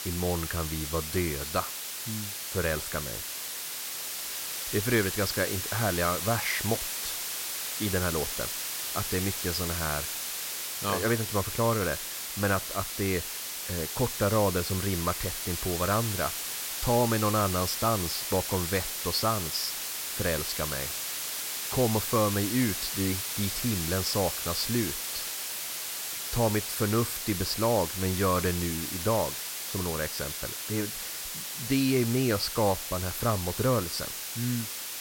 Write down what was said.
imorgon kan vi vara döda. Mm. Förälska mig. Det är för övrigt ganska härliga versmått i den här låten. Att det är mycket sådana här, ja. jag vet inte hur man förklarar det. Men att, att det är korta rader som rimmar tätt in på varandra. Ta mig någon annanstans bakom vett och sans, förälska mig. Kom och för mig ut dit himlen saknar slut. Ta mitt förnuft i beslag, men gör det nu idag. Som några exempel. Det, det är med och skapar den här framåtrörelsen. Mm.